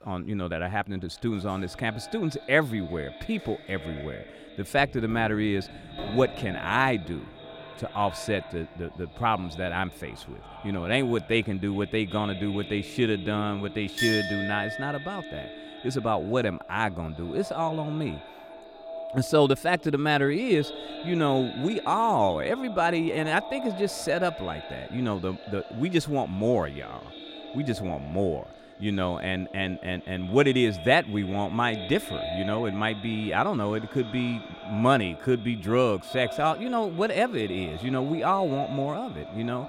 on you know that are happening to students on this campus students everywhere people everywhere the fact of the matter is what can i do to offset the, the, the problems that i'm faced with you know it ain't what they can do what they gonna do what they should have done what they should do now nah, it's not about that it's about what am i gonna do it's all on me and so the fact of the matter is, you know, we all, everybody, and i think it's just set up like that, you know, the, the, we just want more, y'all. we just want more, you know, and, and, and, and what it is that we want might differ, you know, it might be, i don't know, it could be money, could be drugs, sex, all, you know, whatever it is, you know, we all want more of it, you know.